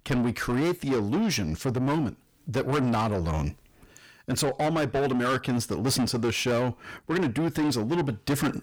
can we create the illusion for the moment that we're not alone. And so all my bold Americans that listen to this show, we're going to do things a little bit